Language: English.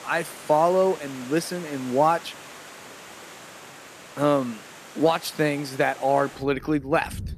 I follow and listen and watch. Um watch things that are politically left